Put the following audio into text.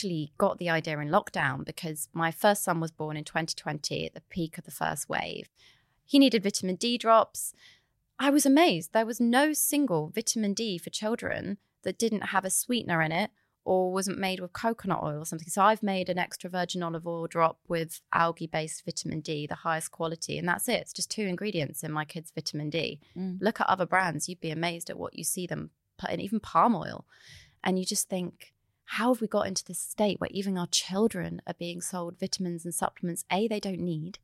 got the idea in lockdown because my first son was born in 2020 at the peak of the first wave. He needed vitamin D drops. I was amazed. There was no single vitamin D for children that didn't have a sweetener in it or wasn't made with coconut oil or something. So I've made an extra virgin olive oil drop with algae based vitamin D, the highest quality, and that's it. It's just two ingredients in my kids' vitamin D. Mm. Look at other brands. You'd be amazed at what you see them put in, even palm oil. And you just think, how have we got into this state where even our children are being sold vitamins and supplements? A, they don't need.